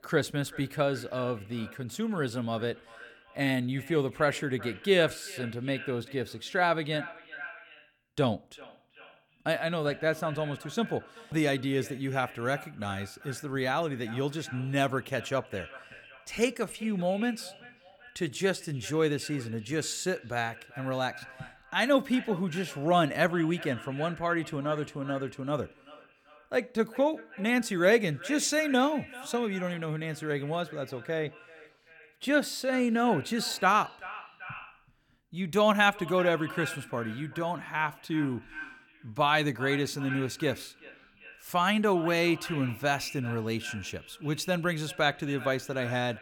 christmas because of the consumerism of it and you feel the pressure to get gifts and to make those gifts extravagant don't I know, like, that sounds almost too simple. The ideas that you have to recognize is the reality that you'll just never catch up there. Take a few moments to just enjoy the season, to just sit back and relax. I know people who just run every weekend from one party to another, to another, to another. Like, to quote Nancy Reagan, just say no. Some of you don't even know who Nancy Reagan was, but that's okay. Just say no. Just stop. You don't have to go to every Christmas party. You don't have to buy the greatest and the newest gifts find a way to invest in relationships which then brings us back to the advice that i had